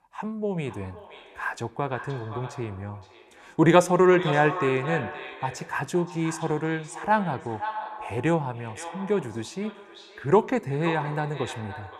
한 몸이 된 가족과 같은 공동체이며 우리가 서로를 대할 때에는 마치 가족이 서로를 사랑하고 배려하며 섬겨 주듯이 그렇게 대해야 한다는 것입니다.